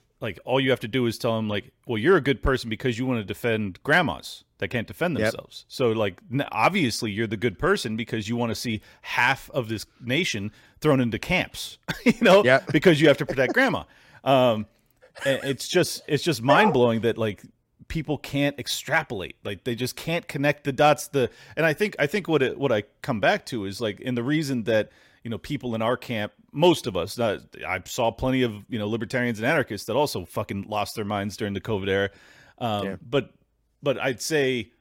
like all you have to do is tell them like well you're a good person because you want to defend grandmas that can't defend themselves yep. so like obviously you're the good person because you want to see half of this nation thrown into camps you know yeah because you have to protect grandma um it's just it's just mind-blowing that like people can't extrapolate like they just can't connect the dots the and i think i think what it, what i come back to is like in the reason that you know, people in our camp, most of us, uh, I saw plenty of, you know, libertarians and anarchists that also fucking lost their minds during the COVID era. Um, yeah. But, but I'd say